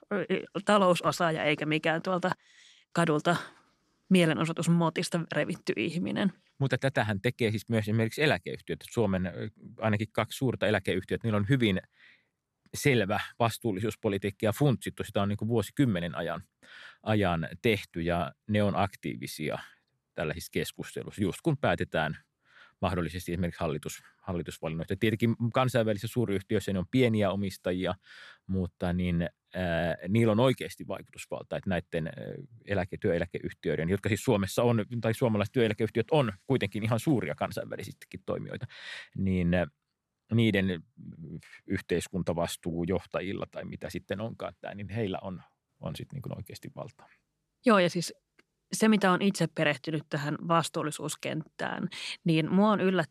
talousosaaja eikä mikään tuolta kadulta mielenosoitus motista revitty ihminen. Mutta tätähän tekee siis myös esimerkiksi eläkeyhtiöt. Suomen ainakin kaksi suurta eläkeyhtiöt, niillä on hyvin selvä vastuullisuuspolitiikka ja funtsittu. Sitä on niin vuosikymmenen ajan, ajan, tehty ja ne on aktiivisia tällaisissa keskustelussa, just kun päätetään mahdollisesti esimerkiksi hallitus, hallitusvalinnoista. Tietenkin kansainvälisissä suuryhtiöissä ne on pieniä omistajia, mutta niin, ää, niillä on oikeasti vaikutusvalta, että näiden eläke- työeläkeyhtiöiden, jotka siis Suomessa on, tai suomalaiset työeläkeyhtiöt on kuitenkin ihan suuria kansainvälisistäkin toimijoita, niin niiden yhteiskuntavastuu johtajilla tai mitä sitten onkaan, tämä, niin heillä on, on sitten niin oikeasti valtaa. Joo, ja siis se, mitä on itse perehtynyt tähän vastuullisuuskenttään, niin mua on